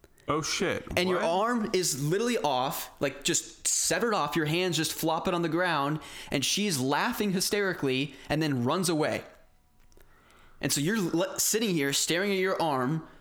oh shit and what? your arm is literally off like just severed off your hands just flop it on the ground and she's laughing hysterically and then runs away and so you're sitting here staring at your arm